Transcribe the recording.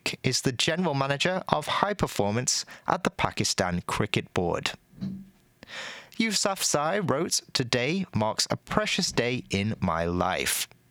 is the general manager of high performance at the pakistan cricket board Yusuf Zai wrote, today marks a precious day in my life.